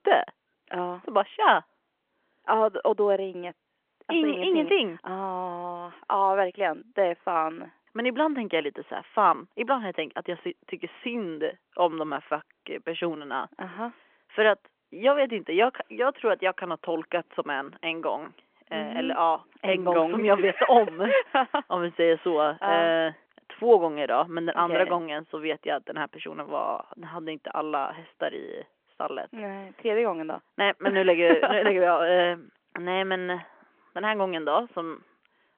Ja. Så bara tja! Ja, och då är det inget? Alltså In, ingenting! Ja, ah, ah, verkligen. Det är fan. Men ibland tänker jag lite så här: fan. Ibland har jag tänkt att jag sy- tycker synd om de här fackpersonerna uh-huh. För att, jag vet inte. Jag, jag tror att jag kan ha tolkat som en, en gång. Eh, mm. Eller ja, ah, en, en gång, gång, gång som jag vet om. om vi säger så. Uh. Eh. Två gånger då, men den okay. andra gången så vet jag att den här personen var, den hade inte hade alla hästar i stallet. – Tredje gången då? – Nej men nu lägger, nu lägger vi eh, Nej men den här gången då, som